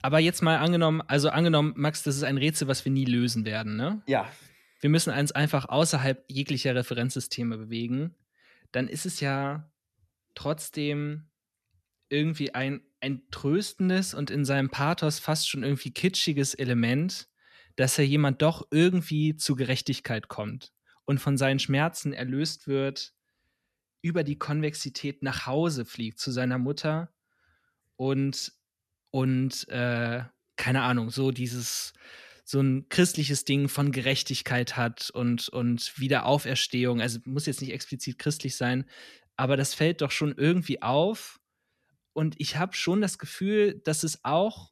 Aber jetzt mal angenommen, also angenommen, Max, das ist ein Rätsel, was wir nie lösen werden, ne? Ja. Wir müssen eins einfach außerhalb jeglicher Referenzsysteme bewegen. Dann ist es ja trotzdem irgendwie ein, ein tröstendes und in seinem Pathos fast schon irgendwie kitschiges Element, dass er jemand doch irgendwie zu Gerechtigkeit kommt und von seinen Schmerzen erlöst wird, über die Konvexität nach Hause fliegt, zu seiner Mutter und. Und äh, keine Ahnung, so dieses so ein christliches Ding von Gerechtigkeit hat und und wiederauferstehung. also muss jetzt nicht explizit christlich sein, aber das fällt doch schon irgendwie auf. Und ich habe schon das Gefühl, dass es auch,